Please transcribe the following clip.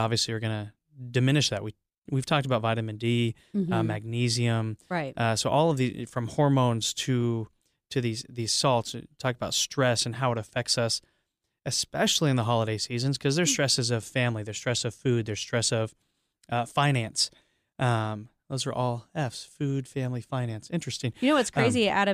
obviously are going to diminish that we We've talked about vitamin D, mm-hmm. uh, magnesium. Right. Uh, so all of these, from hormones to to these these salts, talk about stress and how it affects us, especially in the holiday seasons, because there's stresses of family, there's stress of food, there's stress of uh, finance. Um, those are all Fs, food, family, finance. Interesting. You know what's crazy, um,